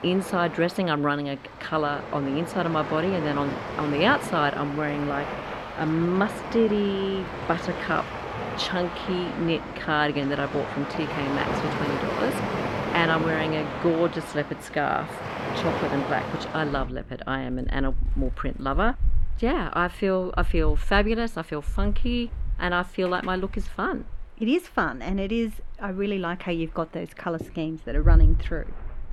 inside dressing. I'm running a colour on the inside of my body, and then on on the outside, I'm wearing like a mustardy buttercup. Chunky knit cardigan that I bought from TK Maxx for twenty dollars, and I'm wearing a gorgeous leopard scarf, chocolate and black, which I love leopard. I am an animal print lover. Yeah, I feel I feel fabulous. I feel funky, and I feel like my look is fun. It is fun, and it is. I really like how you've got those color schemes that are running through.